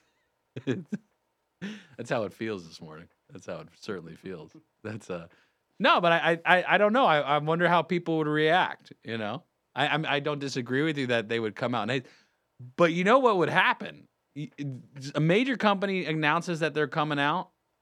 that's how it feels this morning. That's how it certainly feels. That's uh, no, but I I, I don't know. I, I wonder how people would react. You know, I I don't disagree with you that they would come out and, they, but you know what would happen a major company announces that they're coming out